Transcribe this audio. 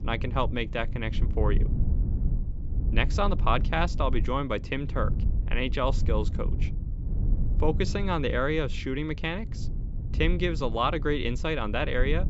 and I can help make that connection for you. Next on the podcast I'll be joined by Tim Turk, an HL skills coach. Focusing on the area of shooting mechanics, Tim gives a lot of great insight on that area,